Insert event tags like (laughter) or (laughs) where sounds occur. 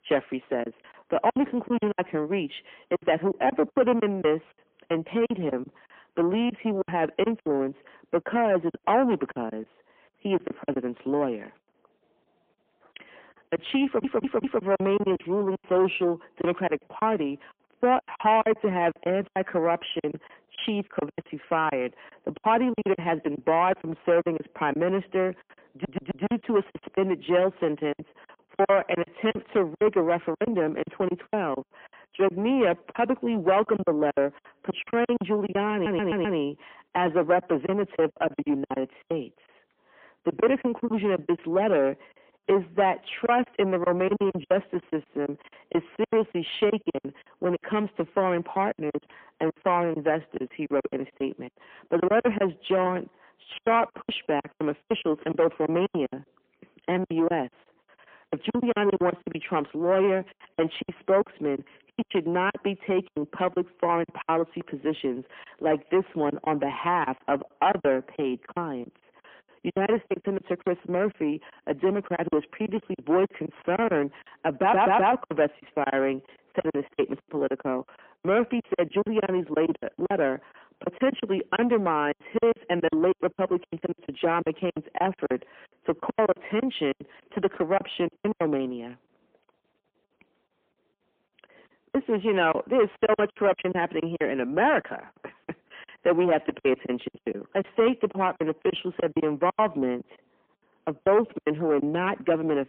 Jeffrey says. The only conclusion I can reach is that whoever put him in this and paid him. Believes he will have influence because and only because he is the president's lawyer. A chief of Romania's ruling Social Democratic Party fought hard to have anti corruption chief Covesi fired. The party leader has been barred from serving as prime minister due to a suspended jail sentence for an attempt to rig a referendum in 2012. Dragnea publicly welcomed the letter portraying Giuliani. As a representative of the United States, the bitter conclusion of this letter is that trust in the Romanian justice system is seriously shaken when it comes to foreign partners and foreign investors, he wrote in a statement. But the letter has drawn sharp pushback from officials in both Romania and the US. If Giuliani wants to be Trump's lawyer and chief spokesman, he should not be taking public foreign policy positions like this one on behalf of other paid clients. United States Senator Chris Murphy, a Democrat who has previously voiced concern about Covessi's firing, said in a statement to Politico. Murphy said Giuliani's later letter. Potentially undermines his and the late Republican Senator John McCain's effort to call attention to the corruption in Romania. This is, you know, there's so much corruption happening here in America (laughs) that we have to pay attention to. A State Department official said the involvement of both men who are not government